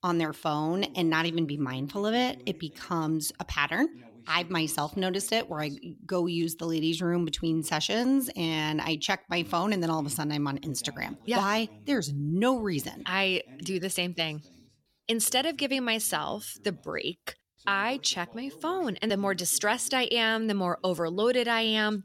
On their phone and not even be mindful of it, it becomes a pattern. I've myself noticed it where I go use the ladies' room between sessions and I check my phone and then all of a sudden I'm on Instagram. Why? There's no reason. I do the same thing. Instead of giving myself the break, I check my phone. And the more distressed I am, the more overloaded I am,